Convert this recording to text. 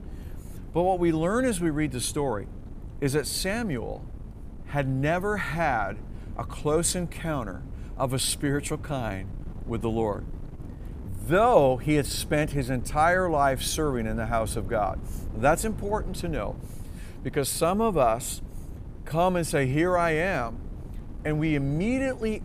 but what we learn as we read the story is that Samuel had never had a close encounter of a spiritual kind with the Lord though he had spent his entire life serving in the house of God that's important to know because some of us come and say here I am and we immediately